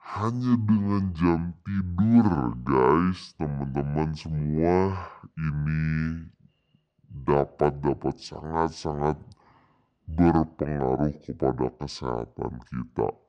hanya dengan jam tidur guys, teman-teman semua ini dapat dapat sangat-sangat berpengaruh kepada kesehatan kita.